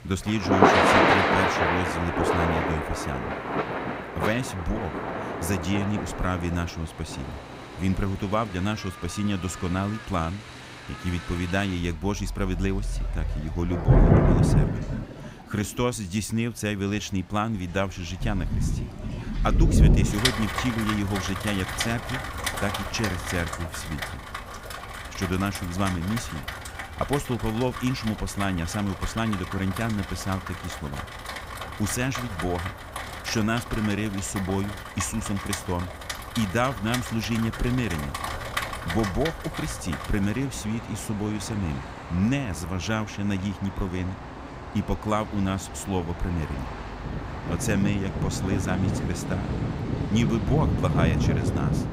досліджуючи ці три перші розділи послання до Ефесян. Весь Бог задіяний у справі нашого спасіння. Він приготував для нашого спасіння досконалий план, який відповідає як Божій справедливості, так і його любові і милосердю. Христос здійснив цей величний план, віддавши життя на Христі. А Дух Святий сьогодні втілює Його в життя як в церкві, так і через церкву в світі. Щодо нашої з вами місії, апостол Павло в іншому посланні, а саме в посланні до Коринтян, написав такі слова: Усе ж від Бога, що нас примирив із собою, Ісусом Христом, і дав нам служіння примирення, бо Бог у Христі примирив світ із собою самим, не зважавши на їхні провини, і поклав у нас слово примирення. Оце ми, як Посли замість Христа, ніби Бог благає через нас,